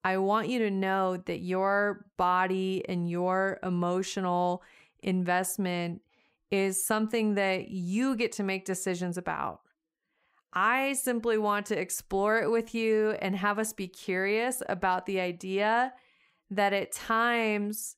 I want you to know that your body and your emotional investment is something that you get to make decisions about. I simply want to explore it with you and have us be curious about the idea that at times